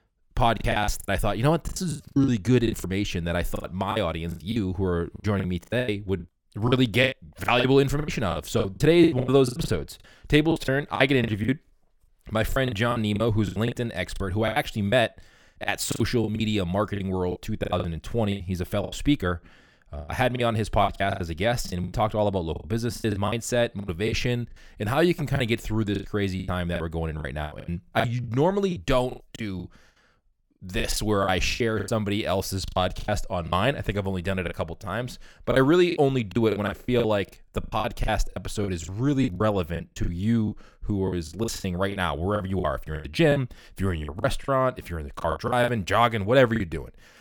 podcasts that i thought you know what this is really good information that i thought my audience you who are joining me today would really get valuable information out of so today is one of those episodes tables turn i get interviewed my friend john nemo who's a linkedin expert who i actually met at social media marketing world 2020 he's a fellow speaker i uh, had me on his podcast as a guest and we talked all about local businesses mindset motivation and how you can kind of get through this crazy time that we're going in right now and i normally don't do this where i share somebody else's podcast on mine i think i've only done it a couple times but i really only do it when i feel like the podcast episode is really relevant to you who is listening right now wherever you are if you're in the gym if you're in your restaurant if you're in the car driving jogging whatever you're doing